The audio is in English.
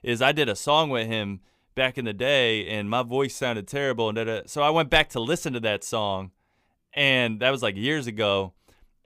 is i did a song with him back in the day and my voice sounded terrible and da, da. so i went back to listen to that song and that was like years ago